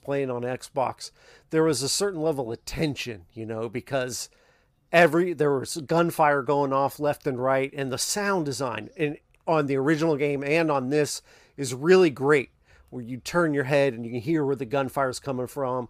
playing on Xbox, there was a certain level of tension, you know, because every there was gunfire going off left and right, and the sound design in on the original game and on this is really great, where you turn your head and you can hear where the gunfire is coming from,